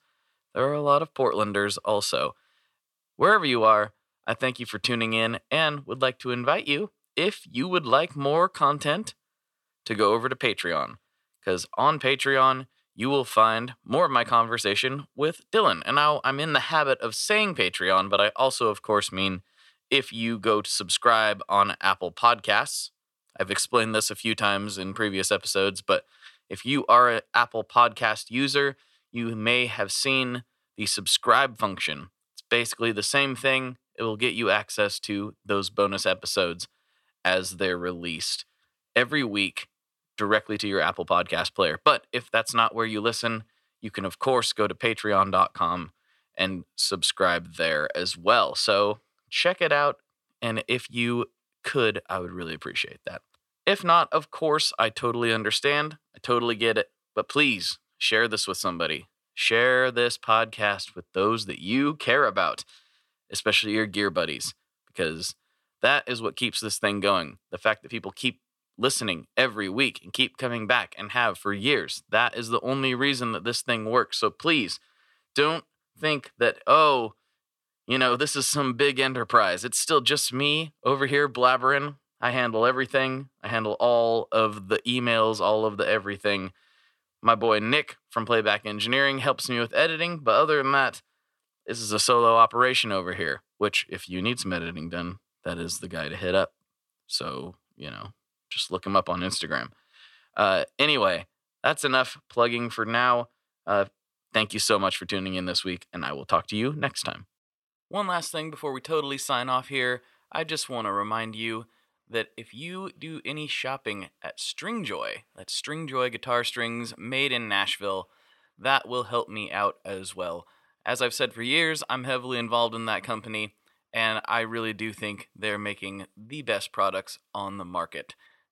There are a lot of Portlanders also. Wherever you are, I thank you for tuning in and would like to invite you, if you would like more content, to go over to Patreon. Because on Patreon, you will find more of my conversation with Dylan. And now I'm in the habit of saying Patreon, but I also, of course, mean. If you go to subscribe on Apple Podcasts, I've explained this a few times in previous episodes, but if you are an Apple Podcast user, you may have seen the subscribe function. It's basically the same thing. It will get you access to those bonus episodes as they're released every week directly to your Apple Podcast player. But if that's not where you listen, you can, of course, go to patreon.com and subscribe there as well. So, Check it out. And if you could, I would really appreciate that. If not, of course, I totally understand. I totally get it. But please share this with somebody. Share this podcast with those that you care about, especially your gear buddies, because that is what keeps this thing going. The fact that people keep listening every week and keep coming back and have for years, that is the only reason that this thing works. So please don't think that, oh, you know, this is some big enterprise. It's still just me over here blabbering. I handle everything, I handle all of the emails, all of the everything. My boy Nick from Playback Engineering helps me with editing. But other than that, this is a solo operation over here, which if you need some editing done, that is the guy to hit up. So, you know, just look him up on Instagram. Uh, anyway, that's enough plugging for now. Uh, thank you so much for tuning in this week, and I will talk to you next time. One last thing before we totally sign off here, I just want to remind you that if you do any shopping at Stringjoy, at Stringjoy guitar strings made in Nashville, that will help me out as well. As I've said for years, I'm heavily involved in that company, and I really do think they're making the best products on the market.